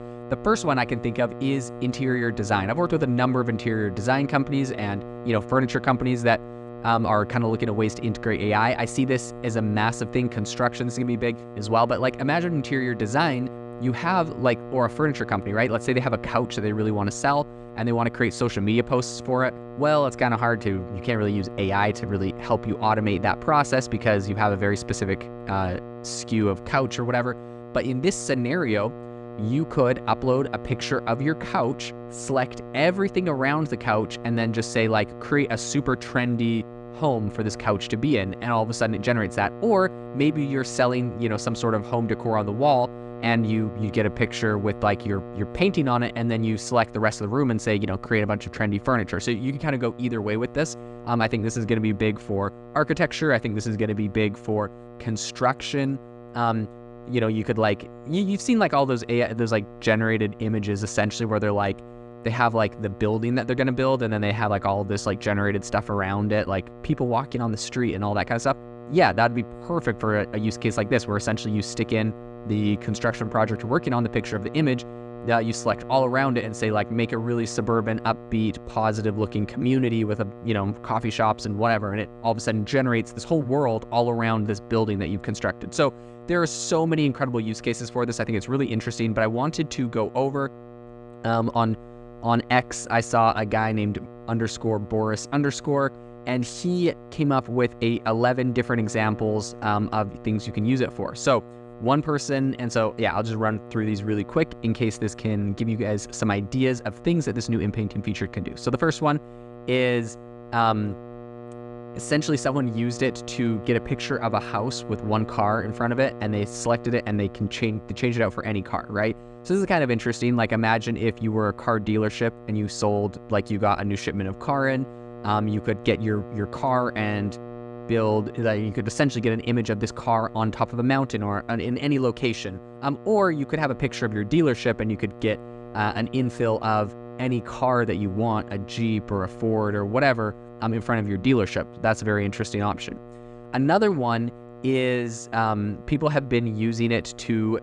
the first one I can think of is interior design. I've worked with a number of interior design companies and you know furniture companies that are um, kind of looking at ways to integrate ai i see this as a massive thing construction this is going to be big as well but like imagine interior design you have like or a furniture company right let's say they have a couch that they really want to sell and they want to create social media posts for it well it's kind of hard to you can't really use ai to really help you automate that process because you have a very specific uh, skew of couch or whatever but in this scenario you could upload a picture of your couch select everything around the couch and then just say like create a super trendy home for this couch to be in and all of a sudden it generates that. Or maybe you're selling, you know, some sort of home decor on the wall and you you get a picture with like your your painting on it and then you select the rest of the room and say, you know, create a bunch of trendy furniture. So you can kind of go either way with this. Um, I think this is going to be big for architecture. I think this is going to be big for construction. Um, you know, you could like you, you've seen like all those AI, those like generated images essentially where they're like they have like the building that they're going to build and then they have like all this like generated stuff around it like people walking on the street and all that kind of stuff. Yeah, that would be perfect for a, a use case like this where essentially you stick in the construction project you're working on the picture of the image, uh, you select all around it and say like make a really suburban upbeat positive looking community with a, you know, coffee shops and whatever and it all of a sudden generates this whole world all around this building that you've constructed. So, there are so many incredible use cases for this. I think it's really interesting, but I wanted to go over um on on X, I saw a guy named underscore Boris underscore, and he came up with a 11 different examples um, of things you can use it for. So one person, and so yeah, I'll just run through these really quick in case this can give you guys some ideas of things that this new inpainting feature can do. So the first one is um, essentially someone used it to get a picture of a house with one car in front of it, and they selected it, and they can change they change it out for any car, right? So This is kind of interesting. Like, imagine if you were a car dealership and you sold, like, you got a new shipment of car in. Um, you could get your your car and build that. Like you could essentially get an image of this car on top of a mountain or an, in any location. Um, or you could have a picture of your dealership and you could get uh, an infill of any car that you want, a Jeep or a Ford or whatever. Um, in front of your dealership. That's a very interesting option. Another one is um, people have been using it to